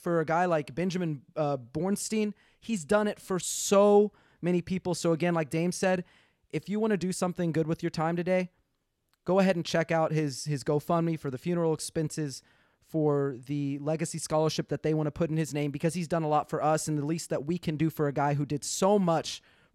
for a guy like Benjamin uh, Bornstein, he's done it for so many people. So, again, like Dame said, if you want to do something good with your time today, go ahead and check out his, his GoFundMe for the funeral expenses, for the legacy scholarship that they want to put in his name, because he's done a lot for us. And the least that we can do for a guy who did so much